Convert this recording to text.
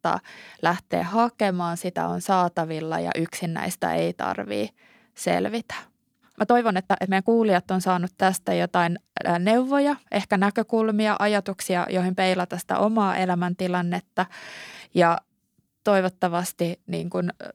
lähteä hakemaan, sitä on saatavilla ja yksin näistä ei tarvitse selvitä. Mä toivon, että, että, meidän kuulijat on saanut tästä jotain neuvoja, ehkä näkökulmia, ajatuksia, joihin peilata sitä omaa elämäntilannetta ja toivottavasti niin kun,